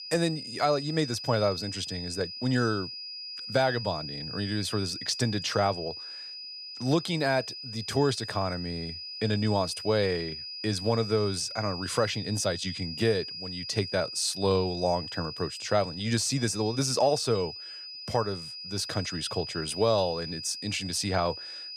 And then, you made this point that was interesting: is that when you're vagabonding or you do sort of this extended travel, looking at the tourist economy in a nuanced way. Is one of those I don't know, refreshing insights you can get when you take that slow, long term approach to traveling. You just see this. Well, this is also part of this country's culture as well, and it's interesting to see how